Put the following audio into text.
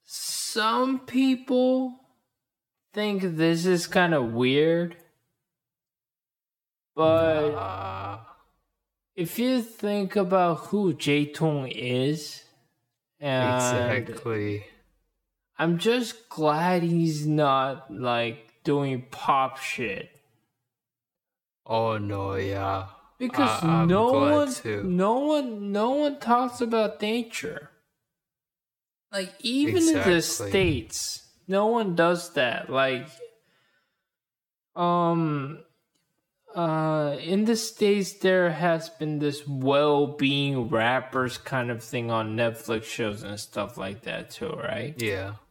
some people think this is kind of weird, but nah. if you think about who J is, and exactly, I'm just glad he's not like doing pop shit. Oh no, yeah, because I- no one, no one, no one talks about nature. Like even exactly. in the states, no one does that. Like, um, uh, in the states, there has been this well-being rappers kind of thing on Netflix shows and stuff like that too, right? Yeah.